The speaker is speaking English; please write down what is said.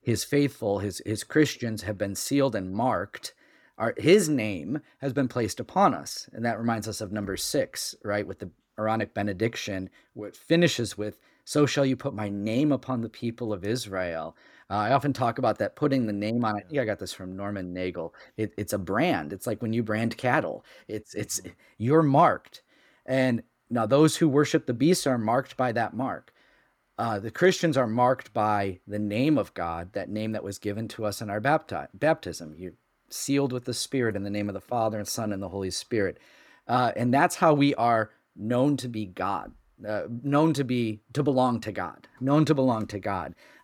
his faithful, his, his Christians, have been sealed and marked. Our, his name has been placed upon us, and that reminds us of number six, right, with the Aaronic benediction, which finishes with, "'So shall you put my name upon the people of Israel.'" Uh, I often talk about that putting the name on I think I got this from Norman Nagel. It, it's a brand. It's like when you brand cattle, It's, it's you're marked. And now those who worship the beasts are marked by that mark. Uh, the Christians are marked by the name of God, that name that was given to us in our bapti- baptism. You're sealed with the Spirit in the name of the Father and Son and the Holy Spirit. Uh, and that's how we are known to be God. Uh, known to be to belong to God, known to belong to God.